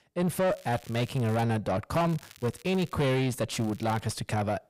Info at makingarunner.com with any queries that you would like us to cover